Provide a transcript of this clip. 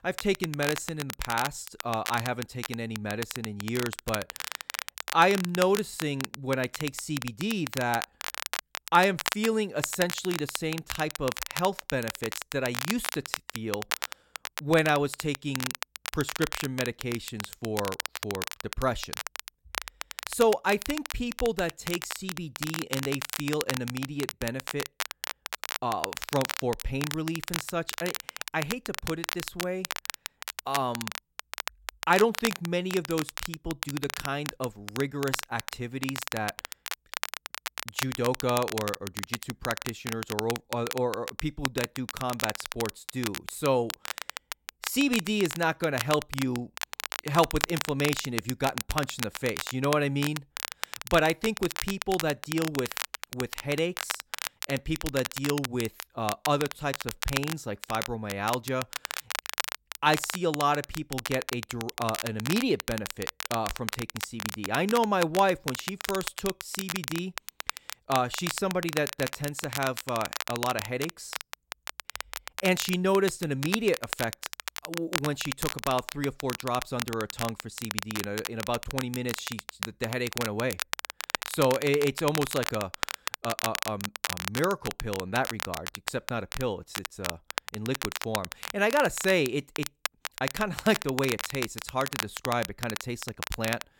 I've taken medicine in the past. Uh, I haven't taken any medicine in years, but I am noticing when I take CBD that I am feeling essentially the same type of health benefits that I used to feel when I was taking prescription medications for for depression. So, I think people that take CBD and they feel an immediate benefit uh, from for pain relief and such, I I hate to put it this way. Um, I don't think many of those people do the kind of rigorous activities that judoka or, or jiu jitsu practitioners or, or, or people that do combat sports do. So, CBD is not going to help you. Help with inflammation if you've gotten punched in the face. You know what I mean. But I think with people that deal with with headaches and people that deal with uh, other types of pains like fibromyalgia, I see a lot of people get a uh, an immediate benefit uh, from taking CBD. I know my wife when she first took CBD, uh, she's somebody that that tends to have uh, a lot of headaches, and she noticed an immediate effect. When she took about three or four drops under her tongue for CBD, and in about twenty minutes, she the headache went away. So it's almost like a a, a, a miracle pill in that regard. Except not a pill; it's it's uh, in liquid form. And I gotta say, it, it I kind of like the way it tastes. It's hard to describe. It kind of tastes like a plant,